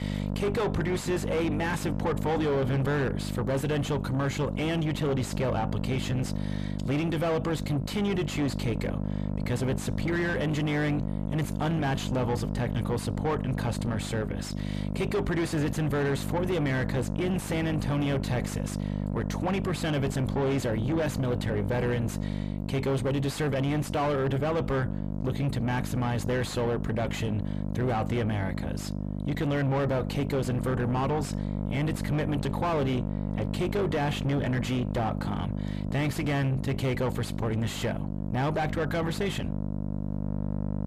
Keiko produces a massive portfolio of inverters for residential, commercial, and utility scale applications. Leading developers continue to choose Keiko because of its superior engineering and its unmatched levels of technical support and customer service. Keiko produces its inverters for the Americas in San Antonio, Texas where 20% of its employees are u.s military veterans keiko is ready to serve any installer or developer looking to maximize their solar production throughout the americas you can learn more about keiko's inverter models and its commitment to quality at keiko-newenergy.com thanks again to keiko for supporting this show now back to our conversation